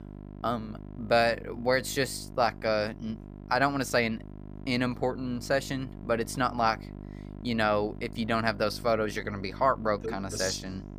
Um, but where it's just like I I don't want to say an, an important session, but it's not like, you know, if you don't have those photos, you're going to be heartbroken the, kind of the, session.